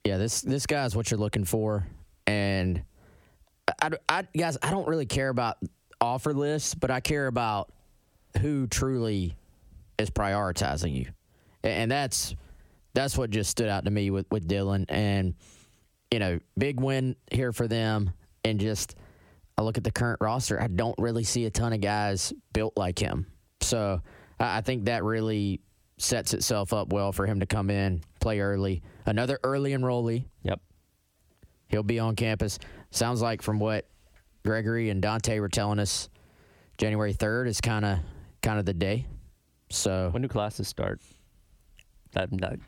yeah this this guy is what you're looking for and i i, I guys i don't really care about offer list but I care about who truly is prioritizing you and that's that's what just stood out to me with with Dylan and you know big win here for them and just I look at the current roster I don't really see a ton of guys built like him so I think that really sets itself up well for him to come in play early another early enrollee yep he'll be on campus sounds like from what Gregory and Dante were telling us January third is kinda kinda the day. So when do classes start? That, that,